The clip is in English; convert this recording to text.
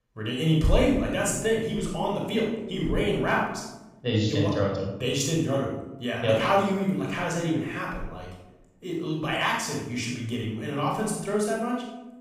and he played like that's the thing he was on the field he ran routes they just it didn't wa- throw it to him they just didn't throw to him yeah yep. like how do you even like how does that even happen like it, by accident you should be getting in an offense that throws that much